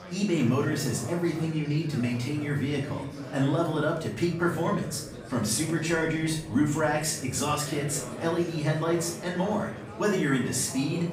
eBay Motors has everything you need to maintain your vehicle and level it up to peak performance from superchargers, roof racks, exhaust kits, LED headlights, and more. Whether you're into speed,